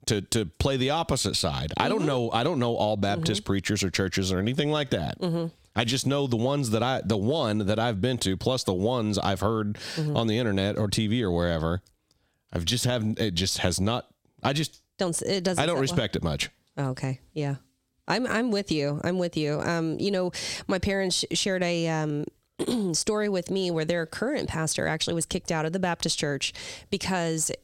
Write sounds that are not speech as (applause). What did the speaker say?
to to play the opposite side. Mm-hmm. I don't know I don't know all Baptist mm-hmm. preachers or churches or anything like that. Mm-hmm. I just know the ones that I the one that I've been to plus the ones I've heard mm-hmm. on the internet or TV or wherever. I've just haven't it just has not I just don't it doesn't I don't respect well. it much. Oh, okay. Yeah. I'm, I'm with you. I'm with you. Um, you know, my parents shared a, um, (clears throat) story with me where their current pastor actually was kicked out of the Baptist church because